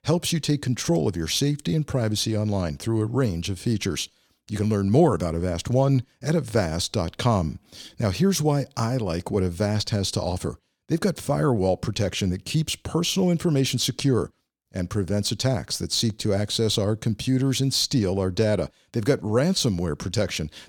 helps you take control of your safety and privacy online through a range of features you can learn more about avast one at avast.com now here's why i like what avast has to offer they've got firewall protection that keeps personal information secure and prevents attacks that seek to access our computers and steal our data. They've got ransomware protection